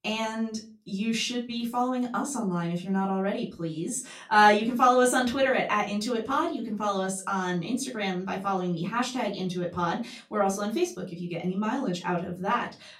you should be following us online if you're not already, please. Uh, you can follow us on Twitter at, at IntuitPod. You can follow us on Instagram by following the hashtag IntuitPod. We're also on Facebook if you get any mileage out of that.